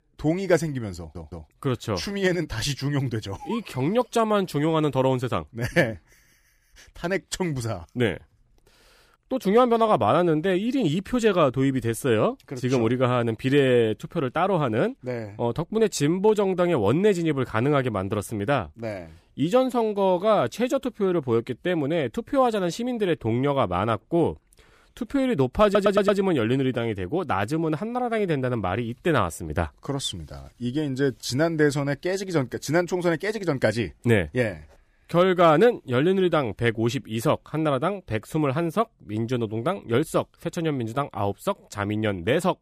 동의가 생기면서 그렇죠. 추미애는 다시 중용되죠. 이 경력자만 중용하는 더러운 세상. 네. 탄핵청부사. 네. 또 중요한 변화가 많았는데 1인 2표제가 도입이 됐어요. 그렇죠. 지금 우리가 하는 비례투표를 따로 하는. 네. 어, 덕분에 진보 정당의 원내 진입을 가능하게 만들었습니다. 네. 이전 선거가 최저 투표율을 보였기 때문에 투표하자는 시민들의 동료가 많았고. 투표율이 높아지면 열린우리당이 되고 낮으면 한나라당이 된다는 말이 이때 나왔습니다. 그렇습니다. 이게 이제 지난 대선에 깨지기 전까지 지난 총선에 깨지기 전까지 네. 예. 결과는 열린우리당 152석, 한나라당 121석, 민주노동당 10석, 새천년민주당 9석, 자민연 4석,